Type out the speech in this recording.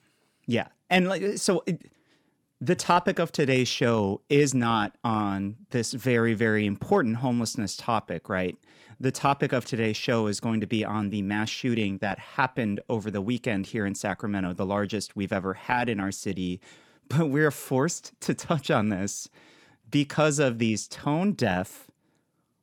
Yeah, and like so. It, the topic of today's show is not on this very, very important homelessness topic, right? The topic of today's show is going to be on the mass shooting that happened over the weekend here in Sacramento, the largest we've ever had in our city. But we're forced to touch on this because of these tone deaf,